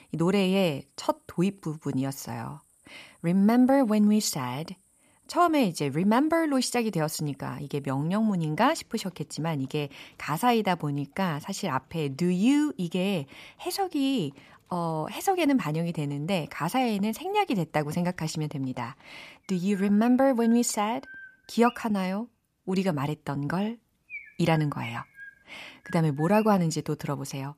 이 노래의 첫 도입 부분이었어요. Remember when we said 처음에 이제 remember로 시작이 되었으니까 이게 명령문인가 싶으셨겠지만 이게 가사이다 보니까 사실 앞에 do you 이게 해석이 어 해석에는 반영이 되는데 가사에는 생략이 됐다고 생각하시면 됩니다. Do you remember when we said? 기억하나요? 우리가 말했던 걸 이라는 거예요. 그다음에 뭐라고 하는지 또 들어보세요.